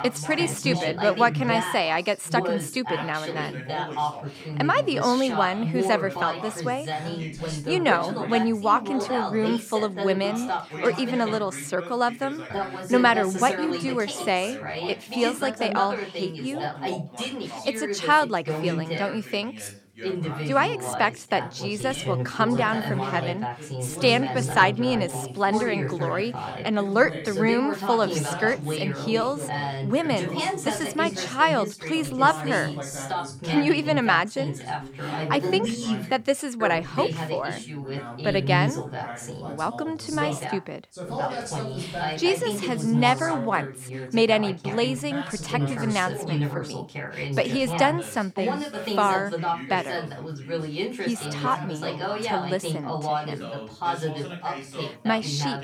It's pretty stupid, but what can I say? I get stuck in stupid now and then. Am I the only one who's ever felt this way? You know, when you walk into a room full of women or even a little circle of them, no matter what you do or say, it feels like they all hate you? It's a childlike feeling, don't you think? Do I expect that Jesus will come down from heaven, stand beside me in his splendor and glory, and alert the room full of skirts and heels? Women, this is my child. Please love her. Can you even imagine? I think that this is what I hope for. But again, welcome to my stupid. Jesus has never once made any blazing protective announcement for me, but he has done something far better. He's taught me to listen to him. My